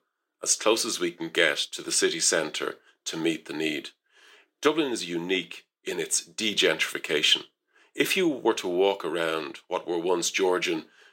as close as we can get to the city centre to meet the need. dublin is unique in its degentrification if you were to walk around what were once georgian